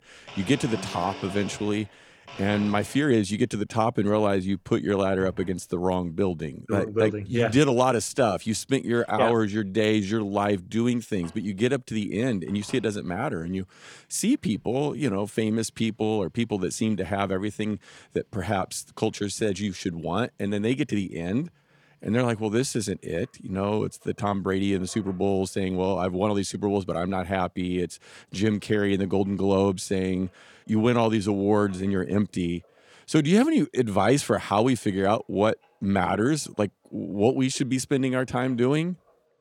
you get to the top eventually. And my fear is you get to the top and realize you put your ladder up against the wrong building. The wrong like, building. Like you yeah. did a lot of stuff. You spent your hours, yeah. your days, your life doing things, but you get up to the end and you see it doesn't matter. And you see people, you know, famous people or people that seem to have everything that perhaps the culture says you should want. And then they get to the end. And they're like, well, this isn't it. You know, it's the Tom Brady and the Super Bowl saying, well, I've won all these Super Bowls, but I'm not happy. It's Jim Carrey and the Golden Globe saying, you win all these awards and you're empty. So, do you have any advice for how we figure out what matters, like what we should be spending our time doing?